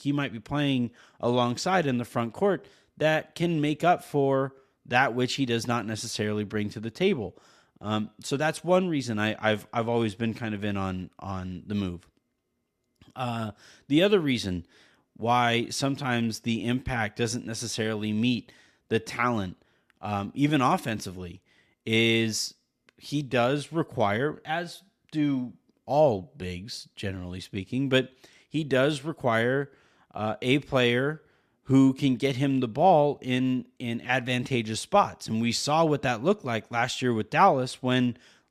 he might be playing alongside in the front court that can make up for that which he does not necessarily bring to the table. Um, so that's one reason I, I've I've always been kind of in on on the move. Uh, the other reason why sometimes the impact doesn't necessarily meet the talent. Um, even offensively, is he does require as do all bigs generally speaking. But he does require uh, a player who can get him the ball in, in advantageous spots, and we saw what that looked like last year with Dallas when